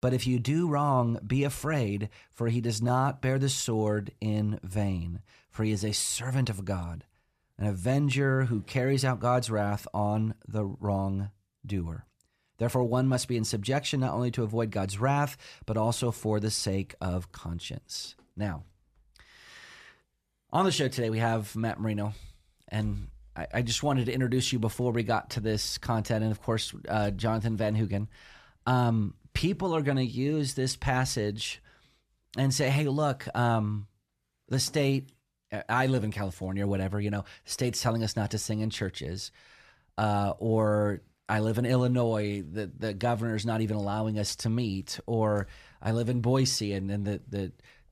but if you do wrong, be afraid, for he does not bear the sword in vain, for he is a servant of God, an avenger who carries out God's wrath on the wrongdoer. Therefore, one must be in subjection not only to avoid God's wrath, but also for the sake of conscience. Now, on the show today, we have Matt Marino, and I, I just wanted to introduce you before we got to this content, and of course, uh, Jonathan Van Hoogen. Um People are going to use this passage and say, hey, look, um, the state, I live in California or whatever, you know, state's telling us not to sing in churches. Uh, or I live in Illinois, the, the governor's not even allowing us to meet. Or I live in Boise and, and the, the